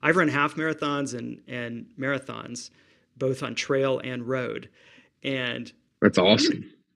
I've run half marathons and, and marathons, both on trail and road. And that's it's, awesome.